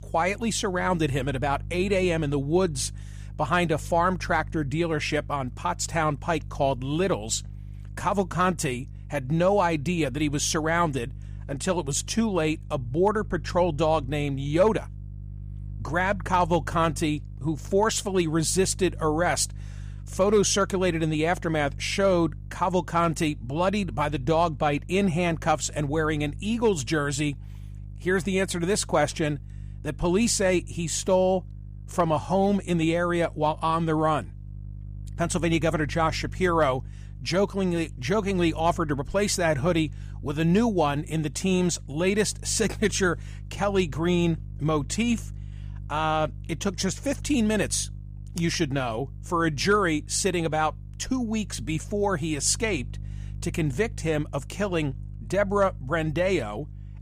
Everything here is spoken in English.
quietly surrounded him at about 8 a.m. in the woods behind a farm tractor dealership on Pottstown Pike called Little's. Cavalcanti had no idea that he was surrounded until it was too late. A Border Patrol dog named Yoda grabbed Cavalcanti, who forcefully resisted arrest. Photos circulated in the aftermath showed Cavalcanti bloodied by the dog bite in handcuffs and wearing an Eagles jersey. Here's the answer to this question that police say he stole from a home in the area while on the run. Pennsylvania Governor Josh Shapiro jokingly, jokingly offered to replace that hoodie with a new one in the team's latest signature Kelly Green motif. Uh, it took just 15 minutes you should know for a jury sitting about two weeks before he escaped to convict him of killing deborah brandeo